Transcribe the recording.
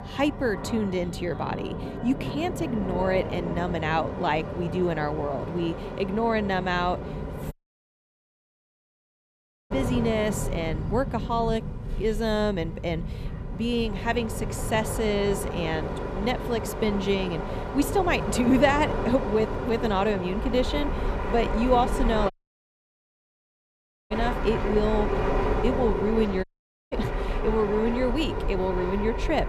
hyper tuned into your body. You can't ignore it and numb it out like we do in our world. We ignore and numb out busyness and workaholicism and and being having successes and Netflix binging and we still might do that with with an autoimmune condition. But you also know like enough, it will it will ruin your it will ruin your week it will ruin your trip